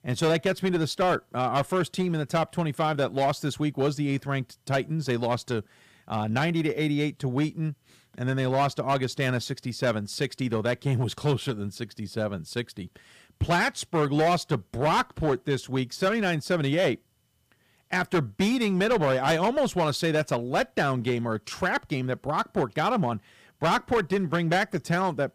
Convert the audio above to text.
and so that gets me to the start uh, our first team in the top 25 that lost this week was the eighth ranked titans they lost to uh, 90 to 88 to wheaton and then they lost to augustana 67-60 though that game was closer than 67-60 plattsburgh lost to brockport this week 79-78 after beating middlebury i almost want to say that's a letdown game or a trap game that brockport got them on brockport didn't bring back the talent that